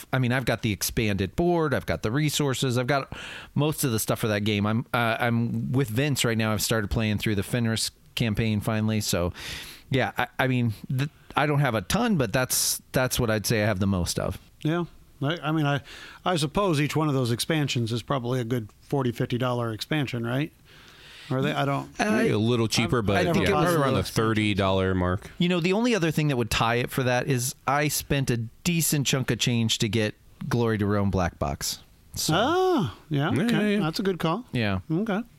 I mean, I've got the expanded board, I've got the resources, I've got most of the stuff for that game. I'm, uh, I'm with Vince right now. I've started playing through the Fenris campaign finally. So, yeah, I, I mean, th- I don't have a ton, but that's that's what I'd say I have the most of. Yeah, I, I mean, I I suppose each one of those expansions is probably a good forty fifty dollar expansion, right? They, I don't. I, a little cheaper, I've, but I think yeah, it was really around the thirty dollar mark. You know, the only other thing that would tie it for that is I spent a decent chunk of change to get Glory to Rome Black Box. So. Oh, yeah, yeah okay, yeah, yeah. that's a good call.